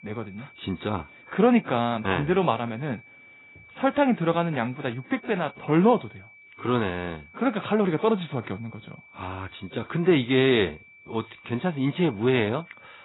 내거든요. 진짜. 그러니까 반대로 네. 말하면은 설탕이 들어가는 양보다 600배나 덜 넣어도 돼요. 그러네. 그러니까 칼로리가 떨어질 수밖에 없는 거죠. 아 진짜. 근데 이게 괜찮은 인체에